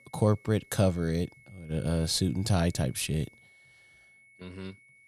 cor- corporate cover it with a, a suit and tie type shit mm-hmm.